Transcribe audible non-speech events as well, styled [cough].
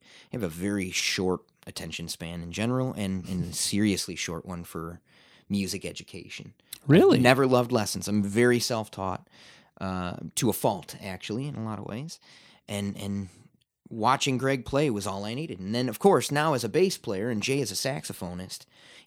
I have a very short attention span in general and, and [laughs] a seriously short one for music education. Really? I never loved lessons. I'm very self taught, uh, to a fault, actually, in a lot of ways. And, and watching Greg play was all I needed. And then, of course, now as a bass player and Jay as a saxophonist,